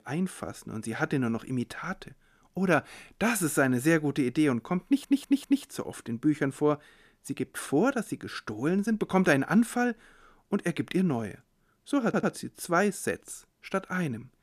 einfassen und sie hatte nur noch Imitate. Oder das ist eine sehr gute Idee und kommt nicht so oft in Büchern vor. Sie gibt vor, dass sie gestohlen sind, bekommt einen Anfall und er gibt ihr neue. So hat sie zwei Sets statt einem.